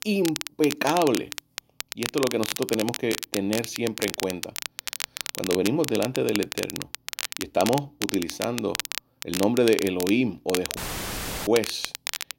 impecable. Y esto es lo que nosotros tenemos que tener siempre en cuenta. Cuando venimos delante del Eterno y estamos utilizando el nombre de Elohim o de juez